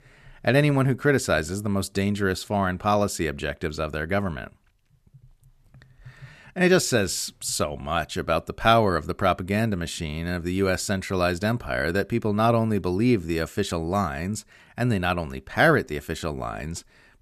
at anyone who criticizes the most dangerous foreign policy objectives of their government. And it just says so much about the power of the propaganda machine and of the US centralized empire that people not only believe the official lines and they not only parrot the official lines.